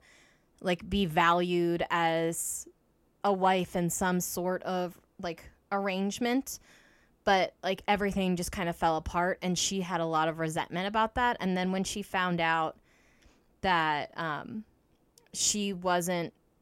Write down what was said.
like be valued as a wife in some sort of like arrangement but like everything just kind of fell apart and she had a lot of resentment about that and then when she found out that um she wasn't